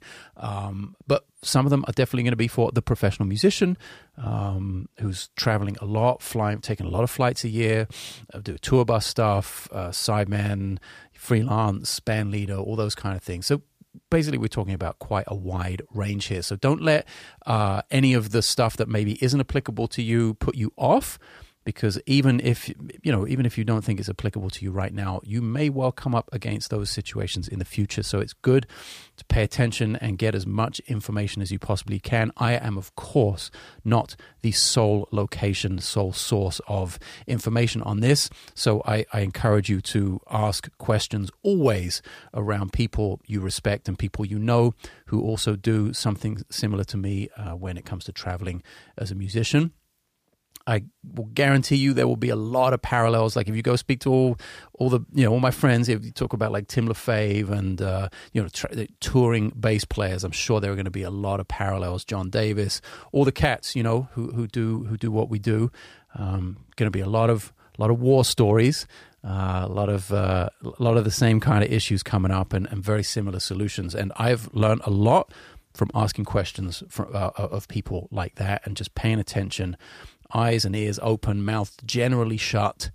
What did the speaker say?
but some of them are definitely going to be for the professional musician um, who's traveling a lot, flying, taking a lot of flights a year, do tour bus stuff, uh, sideman, freelance, band leader, all those kind of things. So. Basically, we're talking about quite a wide range here. So don't let uh, any of the stuff that maybe isn't applicable to you put you off. Because even if you know, even if you don't think it's applicable to you right now, you may well come up against those situations in the future. So it's good to pay attention and get as much information as you possibly can. I am, of course, not the sole location, sole source of information on this. So I, I encourage you to ask questions always around people you respect and people you know who also do something similar to me uh, when it comes to traveling as a musician. I will guarantee you there will be a lot of parallels like if you go speak to all all the you know all my friends if you talk about like Tim LaFave and uh you know t- the touring bass players I'm sure there are going to be a lot of parallels John Davis all the cats you know who who do who do what we do um going to be a lot of a lot of war stories uh, a lot of uh a lot of the same kind of issues coming up and, and very similar solutions and I've learned a lot from asking questions from uh, of people like that and just paying attention Eyes and ears open, mouth generally shut, uh,